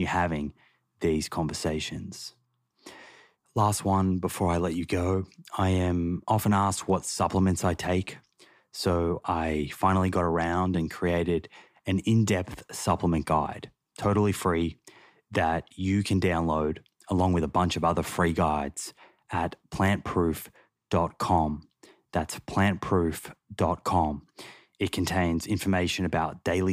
having these conversations. Last one before I let you go I am often asked what supplements I take. So I finally got around and created an in depth supplement guide, totally free, that you can download along with a bunch of other free guides at plantproof.com. That's plantproof.com. It contains information about daily